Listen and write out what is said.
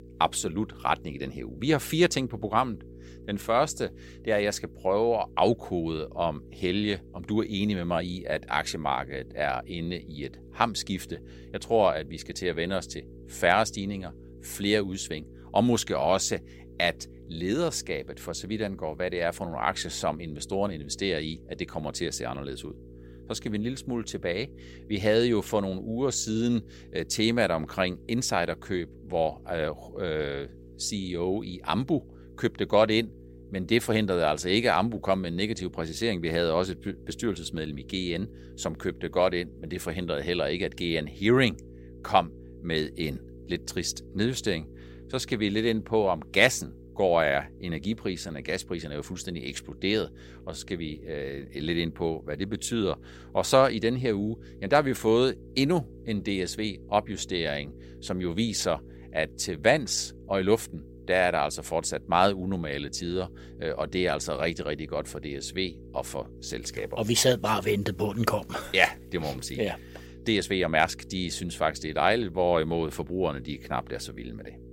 absolut retning i den her uge. Vi har fire ting på programmet. Den første, det er, at jeg skal prøve at afkode om Helge, om du er enig med mig i, at aktiemarkedet er inde i et hamskifte. Jeg tror, at vi skal til at vende os til færre stigninger, flere udsving, og måske også, at lederskabet for så vidt angår, hvad det er for nogle aktier, som investoren investerer i, at det kommer til at se anderledes ud. Så skal vi en lille smule tilbage. Vi havde jo for nogle uger siden uh, temaet omkring insiderkøb, hvor uh, uh, CEO i Ambu købte godt ind, men det forhindrede altså ikke, at Ambu kom med en negativ præcisering. Vi havde også et bestyrelsesmedlem i GN, som købte godt ind, men det forhindrede heller ikke, at GN Hearing kom med en lidt trist nedjustering så skal vi lidt ind på, om gassen går af energipriserne. Gaspriserne er jo fuldstændig eksploderet, og så skal vi øh, lidt ind på, hvad det betyder. Og så i den her uge, ja, der har vi fået endnu en DSV-opjustering, som jo viser, at til vands og i luften, der er der altså fortsat meget unormale tider, og det er altså rigtig, rigtig godt for DSV og for selskaber. Og vi sad bare og ventede på, den kom. Ja, det må man sige. Ja. DSV og Mærsk, de synes faktisk, det er dejligt, hvorimod forbrugerne, de er knap der så vilde med det.